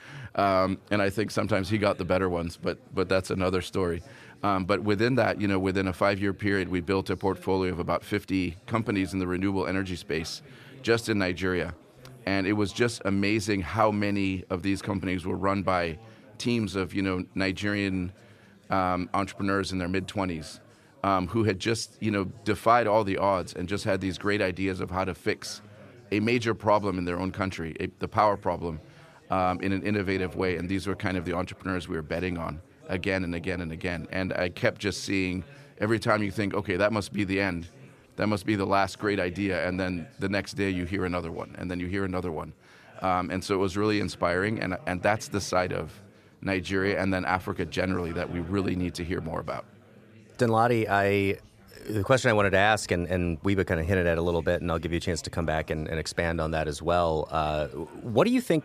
and I think sometimes he got the better ones, but, but that's another story. Um, but within that, you know, within a five-year period, we built a portfolio of about 50 companies in the renewable energy space just in Nigeria. And it was just amazing how many of these companies were run by teams of, you know, Nigerian um, entrepreneurs in their mid-20s. Um, who had just you know, defied all the odds and just had these great ideas of how to fix a major problem in their own country, a, the power problem, um, in an innovative way. And these were kind of the entrepreneurs we were betting on again and again and again. And I kept just seeing every time you think, okay, that must be the end. That must be the last great idea. And then the next day you hear another one, and then you hear another one. Um, and so it was really inspiring. And, and that's the side of Nigeria and then Africa generally that we really need to hear more about. Denlotti, I the question I wanted to ask, and, and Weba kind of hinted at a little bit, and I'll give you a chance to come back and, and expand on that as well. Uh, what do you think